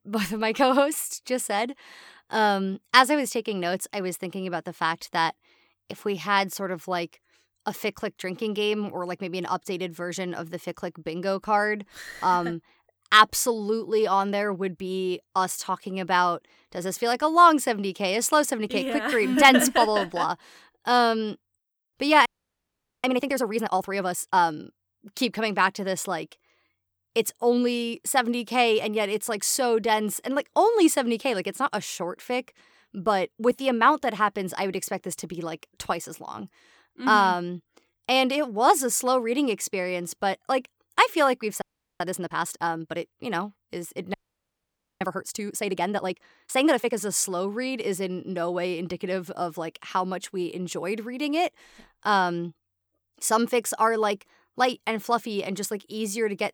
both of my co hosts just said. Um, as I was taking notes, I was thinking about the fact that if we had sort of like a fit click drinking game or like maybe an updated version of the fit bingo card, um, absolutely on there would be us talking about does this feel like a long 70k, a slow 70k, yeah. quick dream, dense, blah, blah, blah. blah. Um, but yeah, I mean, I think there's a reason that all three of us um keep coming back to this, like, it's only 70k and yet it's like so dense and like only 70k like it's not a short fic but with the amount that happens I would expect this to be like twice as long. Mm-hmm. Um and it was a slow reading experience but like I feel like we've said this in the past um but it you know is it never hurts to say it again that like saying that a fic is a slow read is in no way indicative of like how much we enjoyed reading it. Um some fics are like light and fluffy and just like easier to get